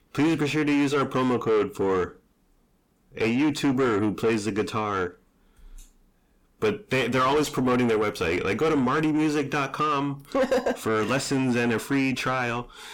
Please be sure to use our promo code for a YouTuber who plays the guitar. But they, they're always promoting their website. Like, go to MartyMusic.com for lessons and a free trial.